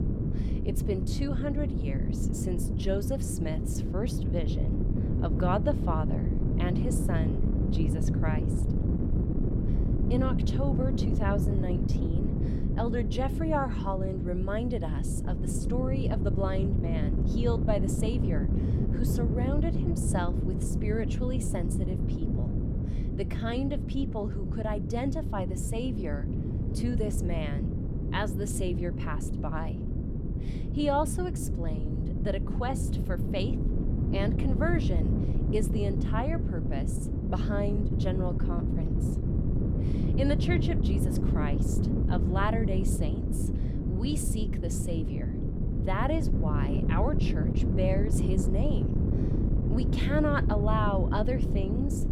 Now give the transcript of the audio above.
It's been 200 years since Joseph Smith's first vision of God the Father and his Son, Jesus Christ. In October 2019, Elder Jeffrey R. Holland reminded us of the story of the blind man healed by the Savior who surrounded himself with spiritually sensitive people, the kind of people who could identify the Savior to this man as the Savior passed by. He also explained that a quest for faith and conversion is the entire purpose behind general conference. In the Church of Jesus Christ of Latter day Saints, we seek the Saviour. That is why our church bears his name. We cannot allow other things